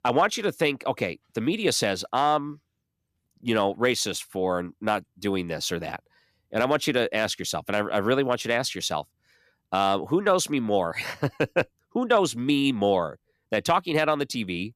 I want you to think, okay, the media says I'm, um, you know, racist for not doing this or that. And I want you to ask yourself, and I, I really want you to ask yourself, uh, who knows me more? who knows me more than Talking Head on the TV